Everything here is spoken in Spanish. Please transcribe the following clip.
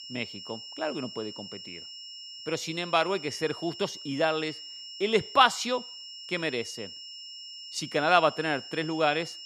México. Claro que no puede competir. Pero sin embargo hay que ser justos y darles el espacio que merecen. Si Canadá va a tener tres lugares,